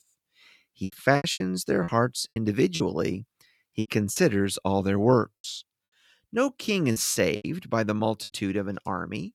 He fashions their hearts individually. He considers all their works. No king is saved by the multitude of an army.